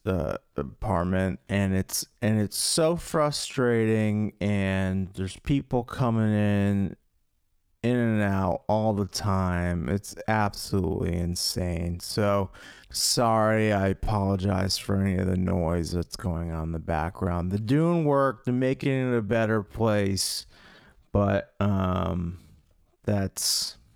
apartment and it's and it's so frustrating and there's people coming in in and out all the time it's absolutely insane so sorry i apologize for any of the noise that's going on in the background they're doing work they're making it a better place but um, that's